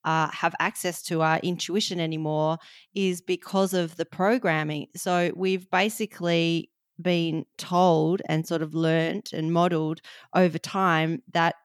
have access to our intuition anymore is because of the programming. So we've basically been told, and sort of learned, and modeled over time that